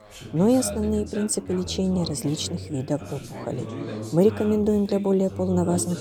но и основные принципы лечения различных видов опухолей. Мы рекомендуем для более полного